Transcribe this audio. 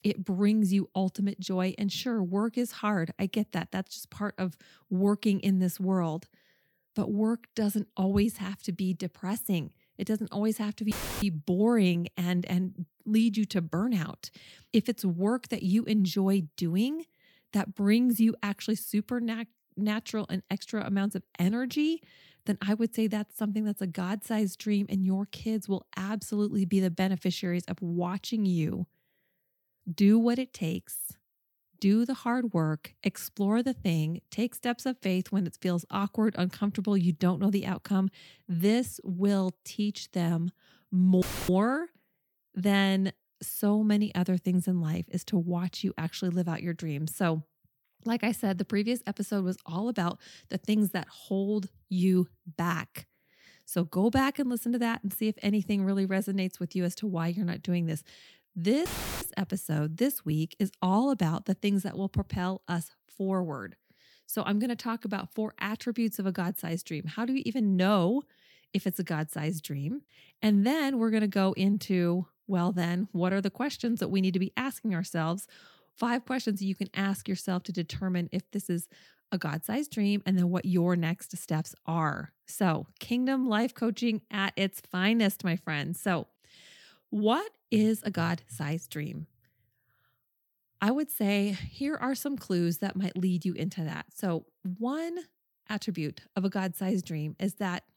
it brings you ultimate joy. And sure, work is hard. I get that. That's just part of working in this world. But work doesn't always have to be depressing. It doesn't always have to be boring and and lead you to burnout. If it's work that you enjoy doing, that brings you actually super supernatural. Natural and extra amounts of energy, then I would say that's something that's a God sized dream. And your kids will absolutely be the beneficiaries of watching you do what it takes, do the hard work, explore the thing, take steps of faith when it feels awkward, uncomfortable, you don't know the outcome. This will teach them more than so many other things in life is to watch you actually live out your dreams. So like I said, the previous episode was all about the things that hold you back. So go back and listen to that and see if anything really resonates with you as to why you're not doing this. This episode this week is all about the things that will propel us forward. So I'm going to talk about four attributes of a God sized dream. How do you even know if it's a God sized dream? And then we're going to go into well, then, what are the questions that we need to be asking ourselves? Five questions you can ask yourself to determine if this is a God sized dream and then what your next steps are. So, Kingdom Life Coaching at its finest, my friends. So, what is a God sized dream? I would say here are some clues that might lead you into that. So, one attribute of a God sized dream is that